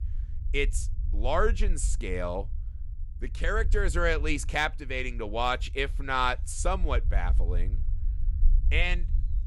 it's large in scale the characters are at least captivating to watch if not somewhat baffling and